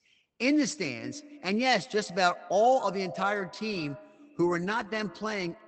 in the stands, and yes, just about all of the entire team who were not them playing